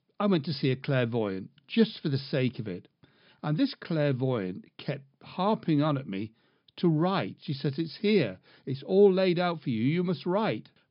I went to see a clairvoyant just for the sake of it. And this clairvoyant kept harping on at me to write. She says, It's here. It's all laid out for you. You must write.